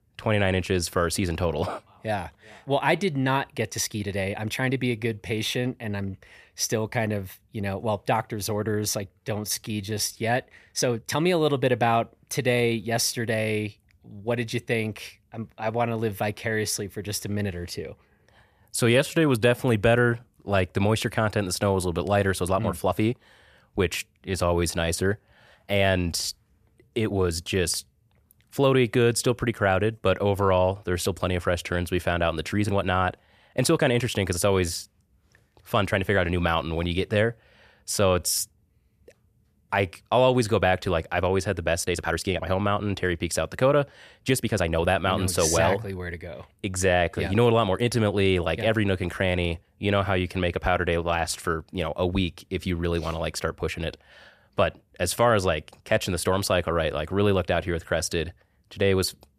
29 inches for our season total yeah well i did not get to ski today i'm trying to be a good patient and i'm still kind of you know well doctor's orders like don't ski just yet so tell me a little bit about today yesterday what did you think? I'm, I want to live vicariously for just a minute or two. So, yesterday was definitely better. Like the moisture content in the snow was a little bit lighter, so it was a lot mm-hmm. more fluffy, which is always nicer. And it was just floaty, good, still pretty crowded, but overall, there's still plenty of fresh turns we found out in the trees and whatnot. And still kind of interesting because it's always fun trying to figure out a new mountain when you get there. So, it's I will always go back to like I've always had the best days of powder skiing at my home mountain, Terry Peak, South Dakota, just because I know that mountain you know exactly so well. Exactly where to go. Exactly. Yeah. You know it a lot more intimately, like yeah. every nook and cranny. You know how you can make a powder day last for, you know, a week if you really want to like start pushing it. But as far as like catching the storm cycle, right, like really looked out here with crested. Today was